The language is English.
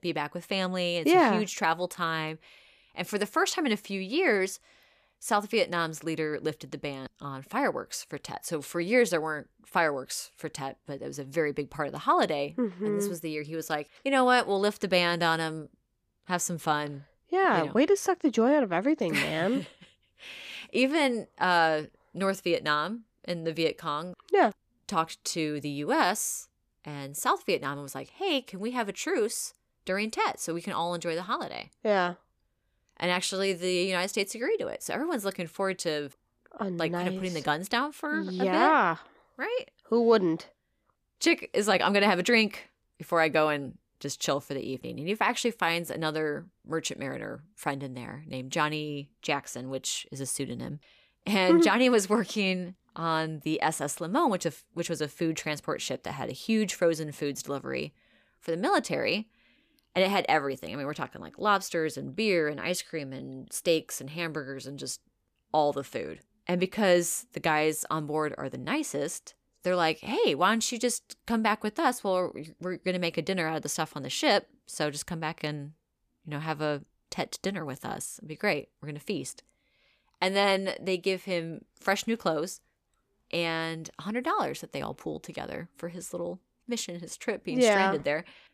be back with family. It's yeah. a huge travel time. And for the first time in a few years, South Vietnam's leader lifted the ban on fireworks for Tet. So for years, there weren't fireworks for Tet, but it was a very big part of the holiday. Mm-hmm. And this was the year he was like, you know what? We'll lift the ban on them. Have some fun. Yeah, way to suck the joy out of everything, man. Even uh, North Vietnam and the Viet Cong, yeah, talked to the U.S. and South Vietnam and was like, "Hey, can we have a truce during Tet so we can all enjoy the holiday?" Yeah, and actually, the United States agreed to it, so everyone's looking forward to a like nice... kind of putting the guns down for yeah. a bit. Yeah, right? Who wouldn't? Chick is like, "I'm going to have a drink before I go and." just chill for the evening and you actually finds another merchant mariner friend in there named Johnny Jackson which is a pseudonym and Johnny was working on the SS Limon which a, which was a food transport ship that had a huge frozen foods delivery for the military and it had everything i mean we're talking like lobsters and beer and ice cream and steaks and hamburgers and just all the food and because the guys on board are the nicest they're like, hey, why don't you just come back with us? Well, we're going to make a dinner out of the stuff on the ship. So just come back and, you know, have a tete dinner with us. It'd be great. We're going to feast. And then they give him fresh new clothes and $100 that they all pooled together for his little mission, his trip being yeah. stranded there.